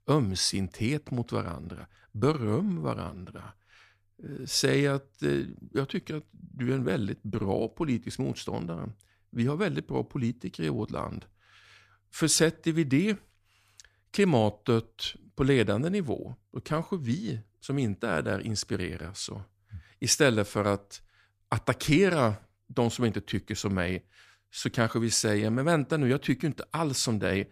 Ömsinthet mot varandra, beröm varandra. Säg att eh, jag tycker att du är en väldigt bra politisk motståndare. Vi har väldigt bra politiker i vårt land. Försätter vi det klimatet på ledande nivå. Då kanske vi som inte är där inspireras. Och, istället för att attackera de som inte tycker som mig. Så kanske vi säger, men vänta nu, jag tycker inte alls om dig.